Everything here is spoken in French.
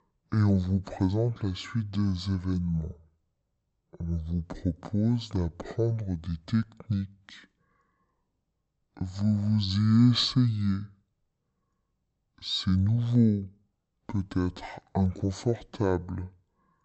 et on vous présente la suite des événements. On vous propose d'apprendre des techniques. Vous vous y essayez. C'est nouveau, peut-être inconfortable.